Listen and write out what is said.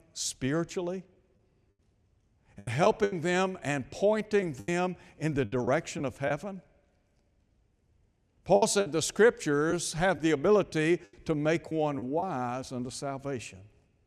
spiritually? And helping them and pointing them in the direction of heaven? Paul said the Scriptures have the ability to make one wise unto salvation.